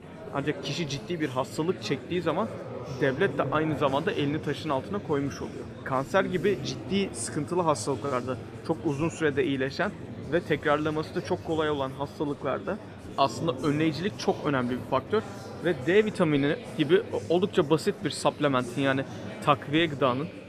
Ancak kişi ciddi bir hastalık çektiği zaman devlet de aynı zamanda elini taşın altına koymuş oluyor. Kanser gibi ciddi, sıkıntılı hastalıklarda, çok uzun sürede iyileşen ve tekrarlaması da çok kolay olan hastalıklarda aslında önleyicilik çok önemli bir faktör ve D vitamini gibi oldukça basit bir supplementin yani takviye gıdanın